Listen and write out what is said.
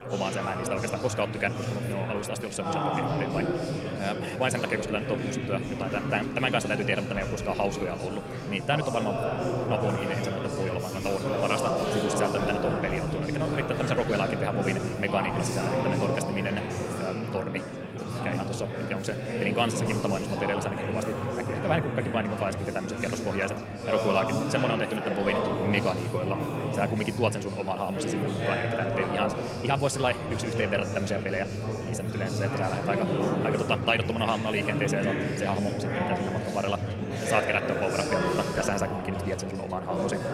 omaan ja mä en niistä oikeastaan koskaan ole tykännyt, koska ne on alusta asti ollut semmoisia, että okei, mä teen vain, äh, vain sen takia, koska tämä nyt on uusittu ja jotain, tämän, kanssa täytyy tehdä, mutta ne ei ole koskaan hauskoja ollut, niin tämä nyt on varmaan No onkin, en sano, että voi olla, vaan sano, että on kyllä parasta sivusisältöä, mitä ne tuohon peliin on tuonut. Eli ne on yrittänyt tämmöisen rokuelaikin tehdä bovin mekaniikalla sisällä, eli tämmöinen torkast äh, torni, on mikä ihan tuossa, en tiedä onko se pelin kansissakin, mutta mainosmateriaalissa ainakin kovasti näkyy. Eli vähän niin kuin kaikki Binding of Isaacit ja tämmöiset kerrospohjaiset rokuelaikit, niin semmoinen on tehty nyt Vovin mekaniikoilla. Sä kumminkin tuot sen sun omaan hahmosi sinne mukaan, eli tämä nyt ei ihan, ihan voi yksi yhteen verrata tämmöisiä pelejä. Niissä nyt yleensä se, että sä lähet aika, aika tota, taidottomana hahmona liikenteeseen ja saat se hahmo sitten, mitä sinä matkan varrella saat kerättyä power ja muuta, niin tässähän sä kumminkin nyt viet sen sun oman hahmosi.